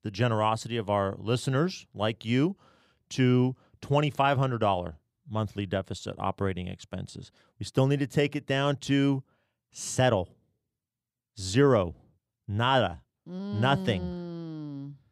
the generosity of our listeners like you to $2500 monthly deficit operating expenses we still need to take it down to settle zero nada mm. nothing